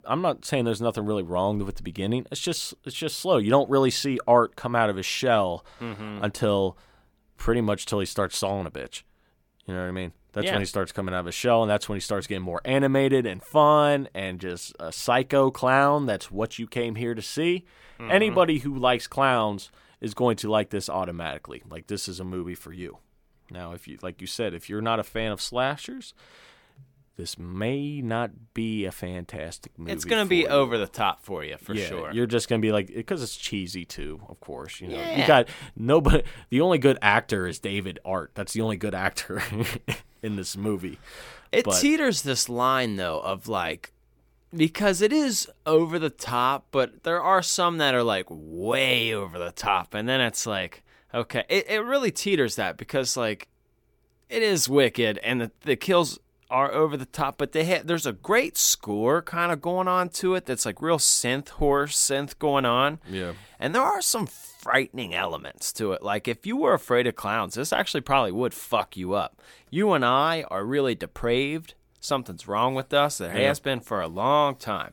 i'm not saying there's nothing really wrong with the beginning it's just it's just slow you don't really see art come out of his shell mm-hmm. until pretty much till he starts sawing a bitch you know what i mean that's yeah. when he starts coming out of his shell and that's when he starts getting more animated and fun and just a psycho clown that's what you came here to see mm-hmm. anybody who likes clowns is going to like this automatically like this is a movie for you now if you like you said if you're not a fan of slashers this may not be a fantastic movie. It's going to be you. over the top for you, for yeah, sure. You're just going to be like, because it's cheesy, too, of course. You know, yeah. you got nobody. The only good actor is David Art. That's the only good actor in this movie. It but, teeters this line, though, of like, because it is over the top, but there are some that are like way over the top. And then it's like, okay, it, it really teeters that because like it is wicked and the, the kills are over the top but they have, there's a great score kind of going on to it that's like real synth horse synth going on yeah and there are some frightening elements to it like if you were afraid of clowns this actually probably would fuck you up you and i are really depraved something's wrong with us it yeah. has been for a long